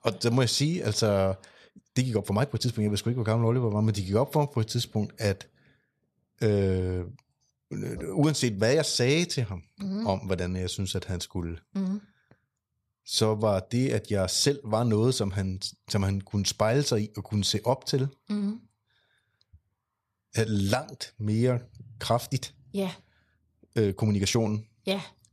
Og der må jeg sige, altså, det gik op for mig på et tidspunkt, jeg ved ikke, hvor gammel Oliver var, men det gik op for mig på et tidspunkt, at øh, uanset hvad jeg sagde til ham mm. om, hvordan jeg synes at han skulle... Mm så var det, at jeg selv var noget, som han som han kunne spejle sig i og kunne se op til. Mm-hmm. At langt mere kraftigt kommunikation yeah. øh,